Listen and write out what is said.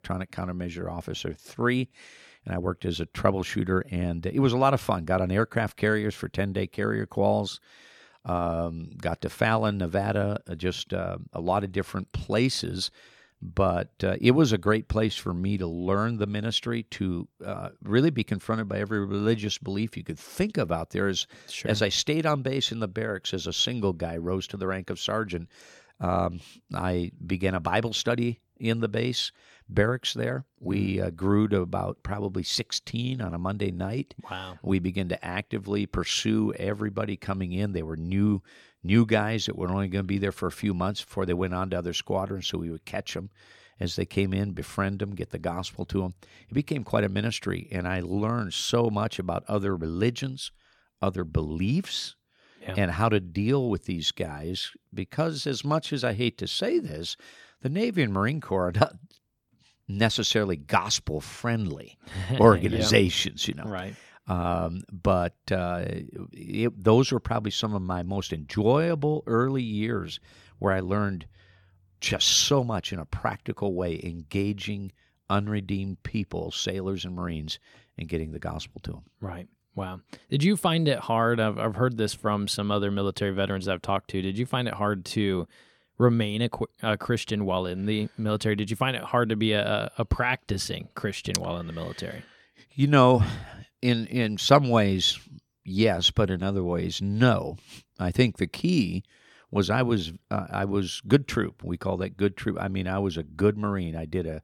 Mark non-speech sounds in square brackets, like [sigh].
countermeasure officer three, and I worked as a troubleshooter. And it was a lot of fun. Got on aircraft carriers for ten day carrier calls. Um, got to Fallon, Nevada, just uh, a lot of different places but uh, it was a great place for me to learn the ministry to uh, really be confronted by every religious belief you could think about there as, sure. as i stayed on base in the barracks as a single guy rose to the rank of sergeant um, i began a bible study in the base barracks there we mm. uh, grew to about probably 16 on a monday night wow we began to actively pursue everybody coming in they were new New guys that were only going to be there for a few months before they went on to other squadrons. So we would catch them as they came in, befriend them, get the gospel to them. It became quite a ministry. And I learned so much about other religions, other beliefs, yeah. and how to deal with these guys. Because as much as I hate to say this, the Navy and Marine Corps are not necessarily gospel friendly [laughs] organizations, yeah. you know. Right. Um, but uh, it, those were probably some of my most enjoyable early years where I learned just so much in a practical way, engaging unredeemed people, sailors and Marines, and getting the gospel to them. Right. Wow. Did you find it hard? I've I've heard this from some other military veterans that I've talked to. Did you find it hard to remain a, a Christian while in the military? Did you find it hard to be a, a practicing Christian while in the military? You know, in, in some ways, yes, but in other ways, no. I think the key was I was uh, I was good troop. We call that good troop. I mean, I was a good marine. I did a